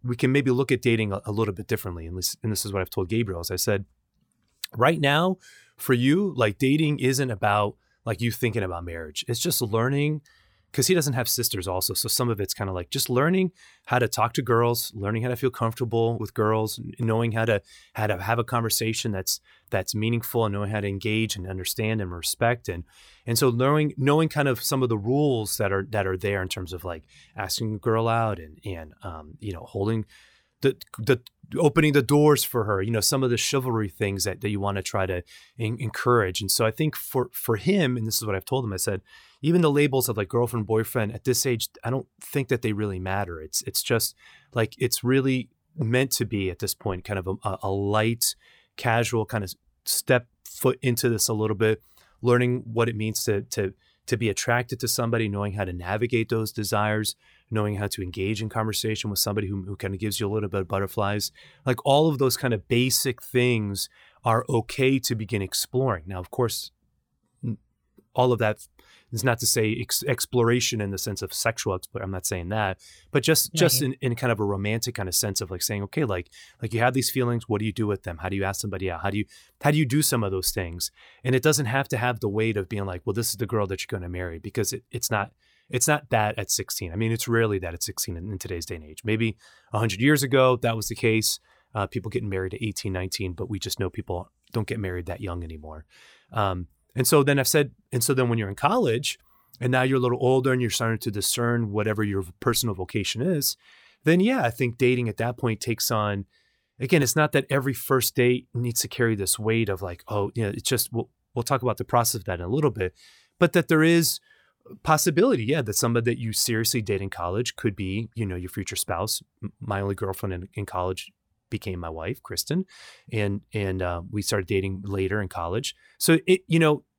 we can maybe look at dating a, a little bit differently and this, and this is what i've told gabriel As i said right now for you like dating isn't about like you thinking about marriage it's just learning because he doesn't have sisters, also, so some of it's kind of like just learning how to talk to girls, learning how to feel comfortable with girls, knowing how to how to have a conversation that's that's meaningful, and knowing how to engage and understand and respect, and and so knowing knowing kind of some of the rules that are that are there in terms of like asking a girl out and and um, you know holding. The, the opening the doors for her you know some of the chivalry things that, that you want to try to in- encourage and so I think for for him and this is what I've told him I said even the labels of like girlfriend boyfriend at this age I don't think that they really matter it's it's just like it's really meant to be at this point kind of a, a light casual kind of step foot into this a little bit learning what it means to to to be attracted to somebody knowing how to navigate those desires. Knowing how to engage in conversation with somebody who, who kind of gives you a little bit of butterflies. Like all of those kind of basic things are okay to begin exploring. Now, of course, n- all of that is not to say ex- exploration in the sense of sexual exp- I'm not saying that, but just yeah, just yeah. In, in kind of a romantic kind of sense of like saying, Okay, like like you have these feelings, what do you do with them? How do you ask somebody out? How do you, how do you do some of those things? And it doesn't have to have the weight of being like, Well, this is the girl that you're gonna marry, because it, it's not it's not that at 16. I mean, it's rarely that at 16 in today's day and age. Maybe 100 years ago, that was the case. Uh, people getting married at 18, 19, but we just know people don't get married that young anymore. Um, and so then I've said, and so then when you're in college and now you're a little older and you're starting to discern whatever your personal vocation is, then yeah, I think dating at that point takes on, again, it's not that every first date needs to carry this weight of like, oh, yeah, you know, it's just, we'll, we'll talk about the process of that in a little bit, but that there is possibility yeah that somebody that you seriously date in college could be you know your future spouse my only girlfriend in, in college became my wife kristen and and uh, we started dating later in college so it you know